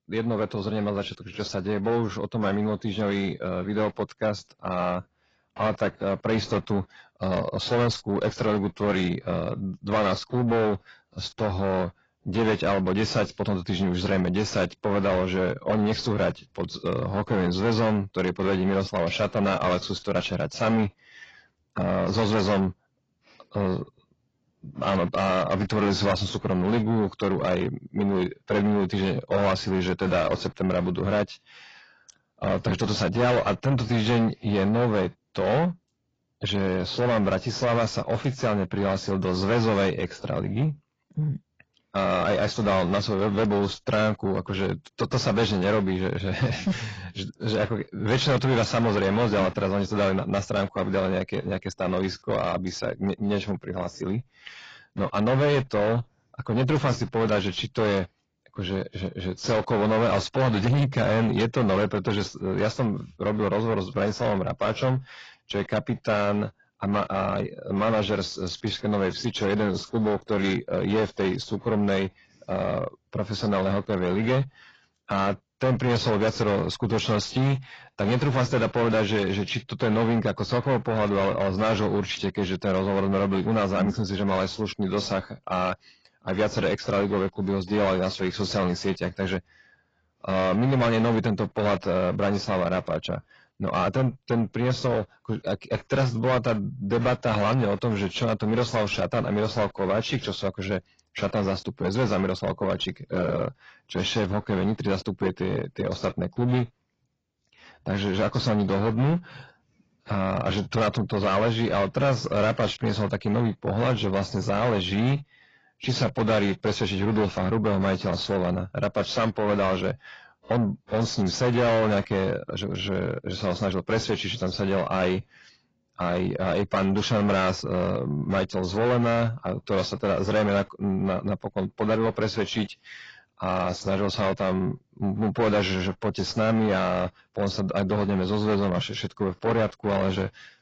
jedno vetou zrnem na začiatok, že čo sa deje. Bol už o tom aj minulý uh, videopodcast, ale tak uh, pre istotu uh, Slovenskú extra ligu tvorí uh, 12 klubov, z toho 9 alebo 10, po tomto týždni už zrejme 10, povedalo, že oni nechcú hrať pod uh, Hokejovým zväzom, ktorý je pod vedením Miroslava Šatana, ale chcú si to hrať sami. So zväzom áno, a vytvorili si vlastnú súkromnú ligu, ktorú aj pred minulý týždeň ohlásili, že teda od septembra budú hrať. Takže toto sa dialo a tento týždeň je nové to, že Slován Bratislava sa oficiálne prihlásil do zväzovej extraligy. Mhm. A aj, aj si to dal na svoju webovú stránku, akože toto sa bežne nerobí, že, že, že, že ako väčšinou to býva samozrejmosť, ale teraz oni to dali na, na stránku, aby dali nejaké nejaké stanovisko, a aby sa k ne, niečomu prihlásili. No a nové je to, ako netrúfam si povedať, že či to je akože, že, že celkovo nové, ale z pohľadu denníka N je to nové, pretože ja som robil rozhovor s Branislavom Rapáčom, čo je kapitán, a manažer z v Sičo, jeden z klubov, ktorý je v tej súkromnej uh, profesionálnej hokejovej lige. A ten priniesol viacero skutočností, tak netrúfam si teda povedať, že, že či toto je novinka ako celkového pohľadu, ale, ale z nášho určite, keďže ten rozhovor sme robili u nás a myslím si, že mal aj slušný dosah a aj viacero extraligové kluby ho zdieľali na svojich sociálnych sieťach. Takže uh, minimálne nový tento pohľad uh, Branislava Rapáča. No a ten, ten priniesol, ak, ak, teraz bola tá debata hlavne o tom, že čo na to Miroslav Šatan a Miroslav Kováčik, čo sú so akože Šatan zastupuje zväz a Miroslav Kováčik, e, čo je šéf hokej venitri, zastupuje tie, tie, ostatné kluby. Takže že ako sa oni dohodnú a, a že to na tomto záleží. Ale teraz Rapač priniesol taký nový pohľad, že vlastne záleží, či sa podarí presvedčiť Rudolfa Hrubého majiteľa Slovana. Rapač sám povedal, že on, on, s ním sedel, nejaké, že, že, že, sa ho snažil presvedčiť, že tam sedel aj, aj, aj pán Dušan Mráz, majiteľ zvolená, a ktorá sa teda zrejme na, na, napokon podarilo presvedčiť a snažil sa ho tam mu povedať, že, že poďte s nami a potom sa aj dohodneme so zväzom a všetko je v poriadku, ale že